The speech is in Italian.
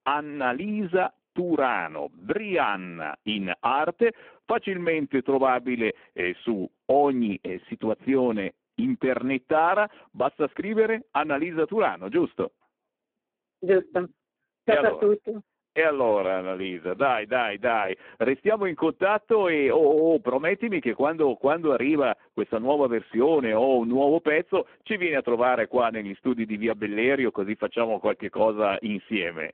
Annalisa Turano, Brianna in arte, facilmente trovabile eh, su ogni eh, situazione internetara. Basta scrivere Annalisa Turano, giusto, giusto dappertutto. E allora, Analisa, dai, dai, dai, restiamo in contatto. E oh, oh promettimi che quando, quando arriva questa nuova versione o un nuovo pezzo, ci vieni a trovare qua negli studi di via Bellerio, così facciamo qualche cosa insieme.